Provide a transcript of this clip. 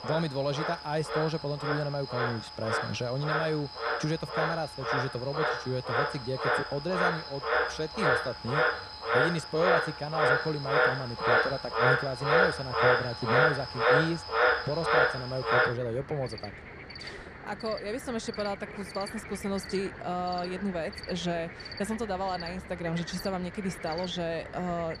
veľmi dôležitá aj z toho, že potom tí ľudia nemajú kam ísť presne. Že oni nemajú, či už je to v kamarátstve, či už je to v robote, či už je to hoci kde, keď sú odrezaní od všetkých ostatných, jediný spojovací kanál z okolí majú toho manipulátora, tak oni kvázi nemajú sa na koho obrátiť, nemajú za kým ísť, porozprácať sa, nemajú koho požiadať o pomoc a tak. Ako, ja by som ešte povedala takú z vlastnej skúsenosti uh, jednu vec, že ja som to dávala na Instagram, že či sa vám niekedy stalo, že uh,